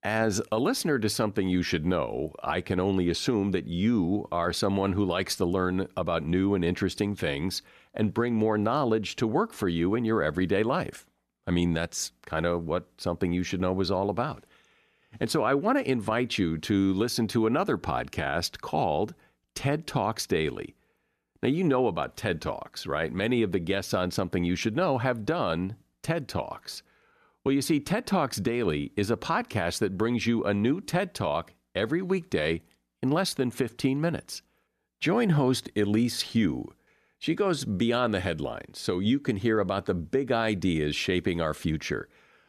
As a listener to Something You Should Know, I can only assume that you are someone who likes to learn about new and interesting things and bring more knowledge to work for you in your everyday life. I mean, that's kind of what Something You Should Know is all about. And so I want to invite you to listen to another podcast called. TED Talks Daily. Now, you know about TED Talks, right? Many of the guests on Something You Should Know have done TED Talks. Well, you see, TED Talks Daily is a podcast that brings you a new TED Talk every weekday in less than 15 minutes. Join host Elise Hugh. She goes beyond the headlines so you can hear about the big ideas shaping our future.